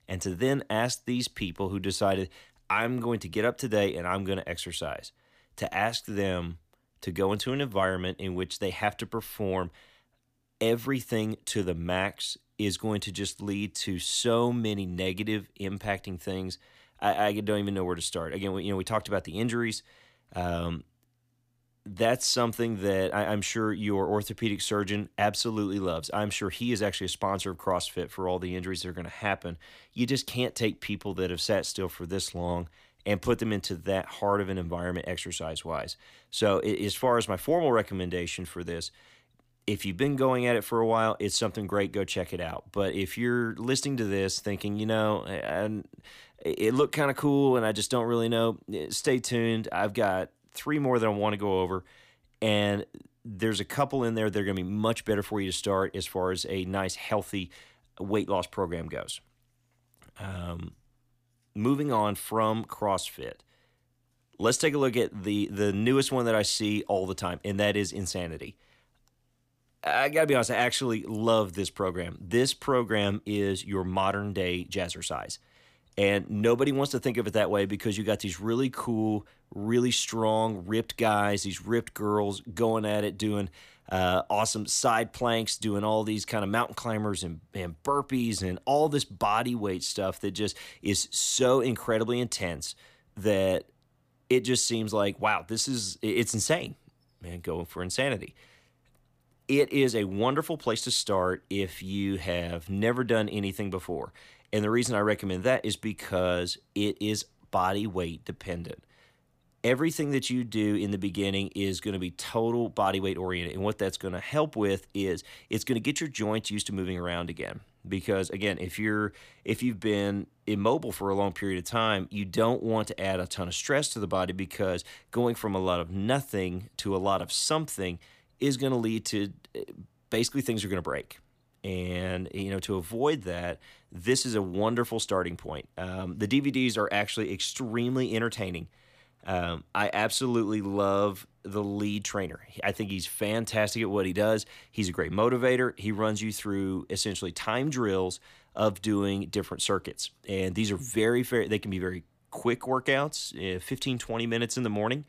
And to then ask these people who decided, I'm going to get up today and I'm going to exercise, to ask them to go into an environment in which they have to perform. Everything to the max is going to just lead to so many negative impacting things. I, I don't even know where to start. Again, we, you know, we talked about the injuries. Um, that's something that I, I'm sure your orthopedic surgeon absolutely loves. I'm sure he is actually a sponsor of CrossFit for all the injuries that are going to happen. You just can't take people that have sat still for this long and put them into that hard of an environment, exercise wise. So, as far as my formal recommendation for this. If you've been going at it for a while, it's something great. Go check it out. But if you're listening to this thinking, you know, I, I, it looked kind of cool and I just don't really know, stay tuned. I've got three more that I want to go over. And there's a couple in there that are going to be much better for you to start as far as a nice, healthy weight loss program goes. Um, moving on from CrossFit, let's take a look at the the newest one that I see all the time, and that is Insanity i gotta be honest i actually love this program this program is your modern day jazzer size and nobody wants to think of it that way because you got these really cool really strong ripped guys these ripped girls going at it doing uh, awesome side planks doing all these kind of mountain climbers and, and burpees and all this body weight stuff that just is so incredibly intense that it just seems like wow this is it's insane man going for insanity it is a wonderful place to start if you have never done anything before. And the reason I recommend that is because it is body weight dependent. Everything that you do in the beginning is going to be total body weight oriented and what that's going to help with is it's going to get your joints used to moving around again. Because again, if you're if you've been immobile for a long period of time, you don't want to add a ton of stress to the body because going from a lot of nothing to a lot of something is going to lead to basically things are going to break and you know to avoid that this is a wonderful starting point um, the dvds are actually extremely entertaining um, i absolutely love the lead trainer i think he's fantastic at what he does he's a great motivator he runs you through essentially time drills of doing different circuits and these are very fair. they can be very Quick workouts, 15, 20 minutes in the morning.